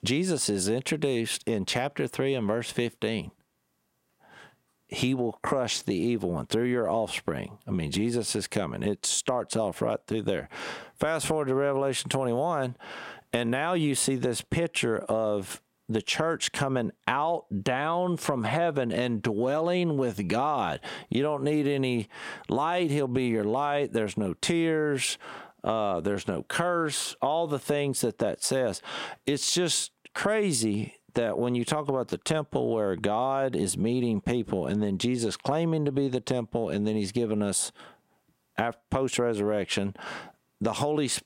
jesus is introduced in chapter three and verse fifteen he will crush the evil one through your offspring i mean jesus is coming it starts off right through there fast forward to revelation twenty one. And now you see this picture of the church coming out down from heaven and dwelling with God. You don't need any light; He'll be your light. There's no tears. Uh, there's no curse. All the things that that says—it's just crazy that when you talk about the temple where God is meeting people, and then Jesus claiming to be the temple, and then He's given us after post-resurrection the holy